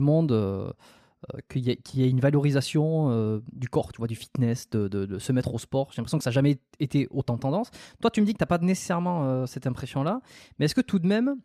monde, euh, qu'il, y a, qu'il y a une valorisation euh, du corps, tu vois, du fitness, de, de, de se mettre au sport, j'ai l'impression que ça n'a jamais été autant tendance. Toi tu me dis que tu n'as pas nécessairement euh, cette impression-là, mais est-ce que tout de même,